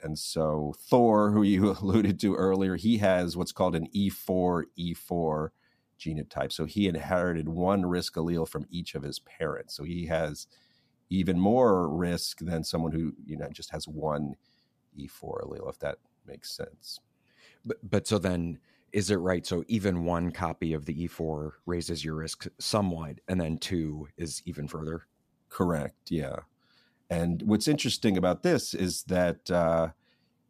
And so Thor, who you alluded to earlier, he has what's called an E4 E4 genotype. So he inherited one risk allele from each of his parents. So he has even more risk than someone who you know just has one E4 allele. If that makes sense. But, but so then, is it right? So even one copy of the E4 raises your risk somewhat and then two is even further? Correct. Yeah. And what's interesting about this is that uh,